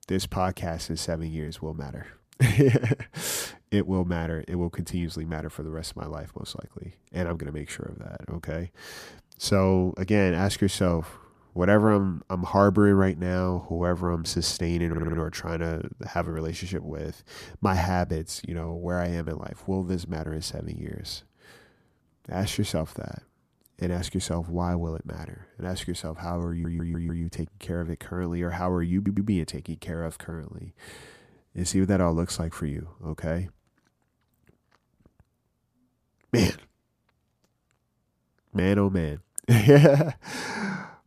this podcast in seven years will matter It will matter, it will continuously matter for the rest of my life, most likely. And I'm gonna make sure of that, okay? So again, ask yourself, whatever I'm I'm harboring right now, whoever I'm sustaining or trying to have a relationship with, my habits, you know, where I am in life, will this matter in seven years? Ask yourself that. And ask yourself why will it matter? And ask yourself how are you taking care of it currently or how are you being taken care of currently and see what that all looks like for you, okay? Man. Man oh man.